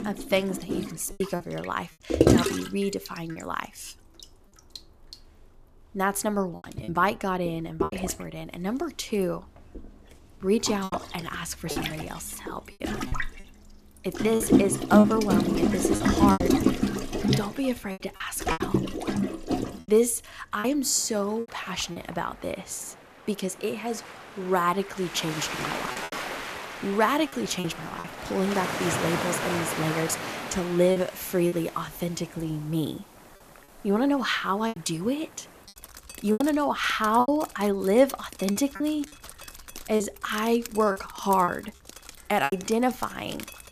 of things that you can speak over your life to help you redefine your life. And that's number one invite God in, invite His word in. And number two, reach out and ask for somebody else to help you. If this is overwhelming, if this is hard, don't be afraid to ask for help. This, I am so passionate about this because it has radically changed my life. Radically changed my life, pulling back these labels and these layers to live freely, authentically me. You wanna know how I do it? You wanna know how I live authentically? As I work hard at identifying